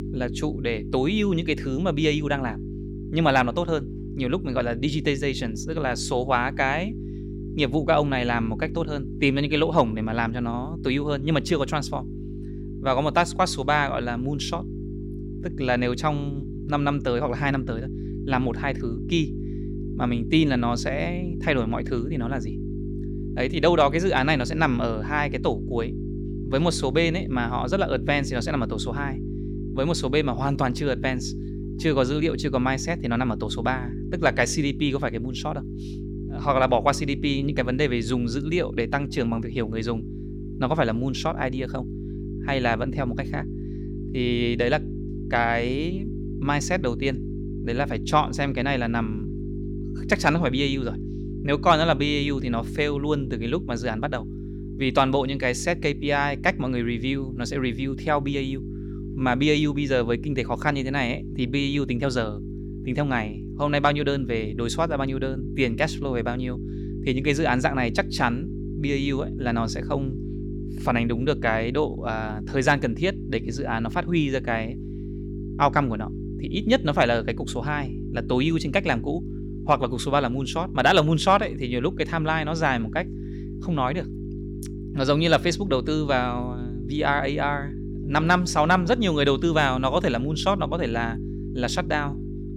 là trụ để tối ưu những cái thứ mà BAU đang làm nhưng mà làm nó tốt hơn. Nhiều lúc mình gọi là digitization, tức là số hóa cái nghiệp vụ các ông này làm một cách tốt hơn, tìm ra những cái lỗ hổng để mà làm cho nó tối ưu hơn nhưng mà chưa có transform. Và có một task force số 3 gọi là moonshot tức là nếu trong 5 năm tới hoặc là 2 năm tới là một hai thứ key mà mình tin là nó sẽ thay đổi mọi thứ thì nó là gì đấy thì đâu đó cái dự án này nó sẽ nằm ở hai cái tổ cuối với một số bên đấy mà họ rất là advance thì nó sẽ nằm ở tổ số 2 với một số bên mà hoàn toàn chưa advance chưa có dữ liệu chưa có mindset thì nó nằm ở tổ số 3 tức là cái cdp có phải cái moonshot không hoặc là bỏ qua cdp những cái vấn đề về dùng dữ liệu để tăng trưởng bằng việc hiểu người dùng nó có phải là moonshot idea không hay là vẫn theo một cách khác thì đấy là cái mindset đầu tiên Đấy là phải chọn xem cái này là nằm Chắc chắn nó phải BAU rồi Nếu coi nó là BAU thì nó fail luôn từ cái lúc mà dự án bắt đầu Vì toàn bộ những cái set KPI, cách mọi người review Nó sẽ review theo BAU Mà BAU bây giờ với kinh tế khó khăn như thế này ấy, Thì BAU tính theo giờ, tính theo ngày Hôm nay bao nhiêu đơn về đối soát ra bao nhiêu đơn Tiền cash flow về bao nhiêu Thì những cái dự án dạng này chắc chắn BAU ấy, là nó sẽ không phản ánh đúng được cái độ à, thời gian cần thiết để cái dự án nó phát huy ra cái của nó thì ít nhất nó phải là cái cục số 2 là tối ưu trên cách làm cũ hoặc là cục số 3 là moon mà đã là moonshot shot thì nhiều lúc cái timeline nó dài một cách không nói được nó giống như là Facebook đầu tư vào VR AR 5 năm 6 năm rất nhiều người đầu tư vào nó có thể là moon nó có thể là là shut down